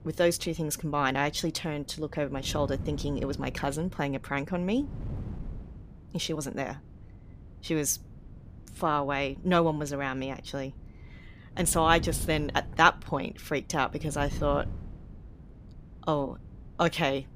With those two things combined, I actually turned to look over my shoulder, thinking it was my cousin playing a prank on me. She wasn't there. She was far away. No one was around me actually. And so I just then at that point freaked out because I thought, oh, okay,